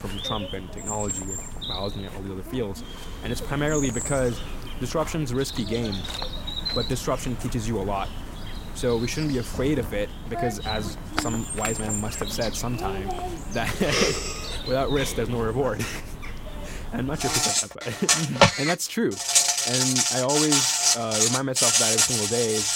trump and technology and biology and all the other fields and it's primarily because disruption's a risky game but disruption teaches you a lot so we shouldn't be afraid of it because, as some wise man must have said sometime, that without risk, there's no reward. I'm not sure who said that, but... mm-hmm. And that's true. And I always uh, remind myself that every single day is,